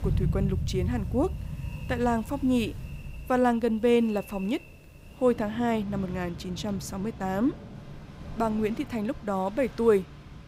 của thủy quân lục chiến Hàn Quốc tại làng Phong Nhị và làng gần bên là Phong Nhất hồi tháng 2 năm 1968. Bà Nguyễn Thị Thành lúc đó 7 tuổi,